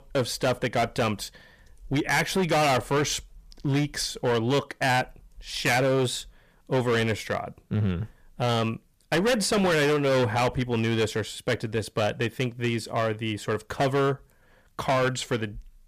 of stuff that got dumped, we actually got our first leaks or look at Shadows over Innistrad. Mm-hmm. Um, I read somewhere, and I don't know how people knew this or suspected this, but they think these are the sort of cover cards for the